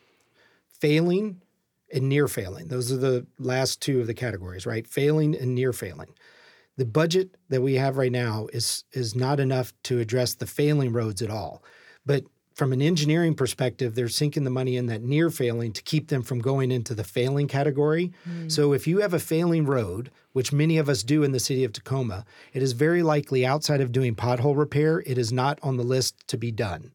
failing and near failing. Those are the last two of the categories, right? Failing and near failing. The budget that we have right now is is not enough to address the failing roads at all, but from an engineering perspective, they're sinking the money in that near failing to keep them from going into the failing category. Mm. So, if you have a failing road, which many of us do in the city of Tacoma, it is very likely outside of doing pothole repair, it is not on the list to be done.